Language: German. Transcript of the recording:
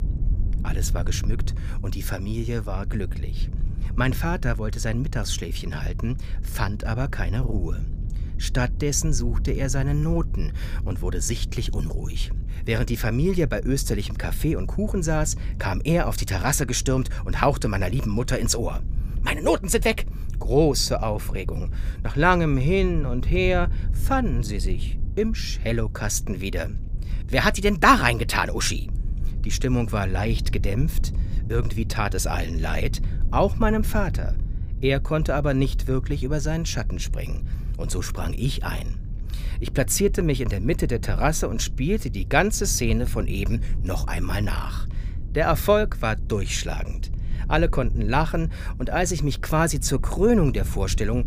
Alles war geschmückt und die Familie war glücklich. Mein Vater wollte sein Mittagsschläfchen halten, fand aber keine Ruhe. Stattdessen suchte er seine Noten und wurde sichtlich unruhig. Während die Familie bei österlichem Kaffee und Kuchen saß, kam er auf die Terrasse gestürmt und hauchte meiner lieben Mutter ins Ohr. Meine Noten sind weg. Große Aufregung. Nach langem hin und her fanden sie sich im Schellokasten wieder. Wer hat die denn da reingetan, Uschi? Die Stimmung war leicht gedämpft, irgendwie tat es allen leid, auch meinem Vater. Er konnte aber nicht wirklich über seinen Schatten springen. Und so sprang ich ein. Ich platzierte mich in der Mitte der Terrasse und spielte die ganze Szene von eben noch einmal nach. Der Erfolg war durchschlagend. Alle konnten lachen, und als ich mich quasi zur Krönung der Vorstellung